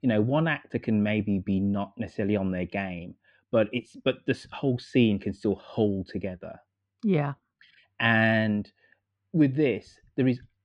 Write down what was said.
you know one actor can maybe be not necessarily on their game but it's but this whole scene can still hold together yeah and with this there is